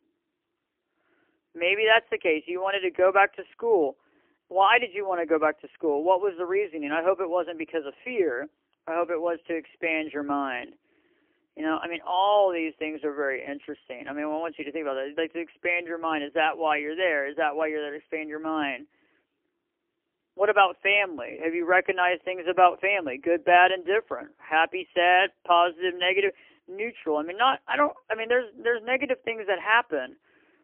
Maybe that's the case. You wanted to go back to school. Why did you want to go back to school? What was the reasoning? I hope it wasn't because of fear. I hope it was to expand your mind you know i mean all these things are very interesting i mean i want you to think about that like to expand your mind is that why you're there is that why you're there to expand your mind what about family have you recognized things about family good bad and different happy sad positive negative neutral i mean not i don't i mean there's there's negative things that happen